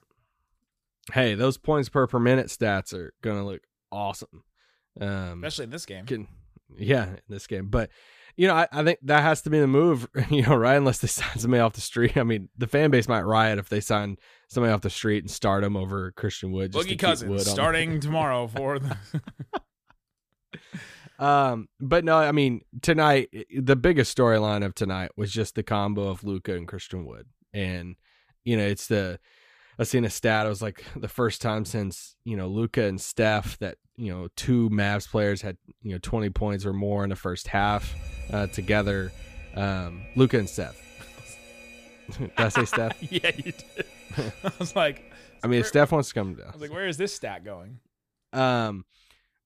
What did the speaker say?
Hey, those points per, per minute stats are going to look awesome. Um, Especially in this game. Can, yeah, in this game. But. You know, I, I think that has to be the move, you know, right? Unless they sign somebody off the street. I mean, the fan base might riot if they sign somebody off the street and start him over Christian Wood, just Boogie Cousins, Wood starting tomorrow for them. um, but no, I mean tonight, the biggest storyline of tonight was just the combo of Luca and Christian Wood, and you know, it's the I seen a stat. It was like, the first time since you know Luca and Steph that you know two Mavs players had you know twenty points or more in the first half. Uh, together, um Luca and Seth. did I say Steph? yeah, you did. I was like, I mean, if where- Steph wants to come down, I was like, where is this stat going? Um,